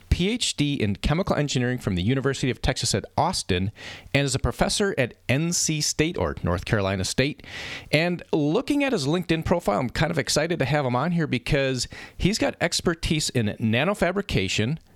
PhD in chemical engineering from the University of Texas at Austin and is a professor at NC State or North Carolina State. And looking at his LinkedIn profile, I'm kind of excited to have him on here because he's got expertise in nanofabrication,